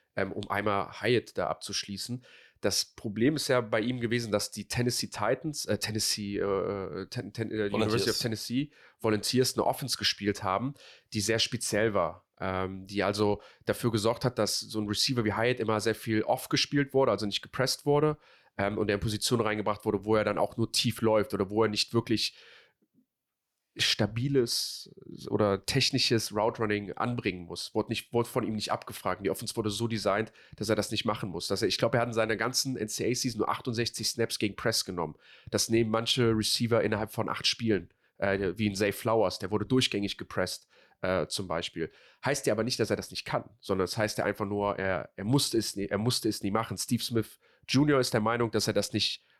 um einmal Hyatt da abzuschließen. Das Problem ist ja bei ihm gewesen, dass die Tennessee Titans, äh, Tennessee, äh, ten, ten, University of Tennessee Volunteers eine Offense gespielt haben, die sehr speziell war. Ähm, die also dafür gesorgt hat, dass so ein Receiver wie Hyatt immer sehr viel off gespielt wurde, also nicht gepresst wurde ähm, und der in Positionen reingebracht wurde, wo er dann auch nur tief läuft oder wo er nicht wirklich. Stabiles oder technisches Route-Running anbringen muss, wird nicht, wurde von ihm nicht abgefragt. Die Offense wurde so designt, dass er das nicht machen muss. Dass er, ich glaube, er hat in seiner ganzen NCAA-Season nur 68 Snaps gegen Press genommen. Das nehmen manche Receiver innerhalb von acht Spielen, äh, wie in Say Flowers. Der wurde durchgängig gepresst, äh, zum Beispiel. Heißt ja aber nicht, dass er das nicht kann, sondern es das heißt ja einfach nur, er, er musste es, nie, er musste es nie machen. Steve Smith Jr. ist der Meinung, dass er das nicht